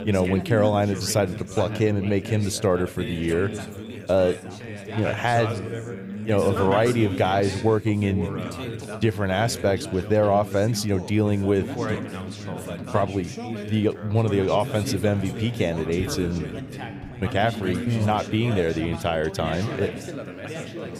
you know, when Carolina decided to pluck him and make him the starter for the year. Uh, you know, had you know, a variety of guys working in different aspects with their offense, you know, dealing with you know probably the one of the offensive MVP candidates and McCaffrey Mm -hmm. not being there the entire time. It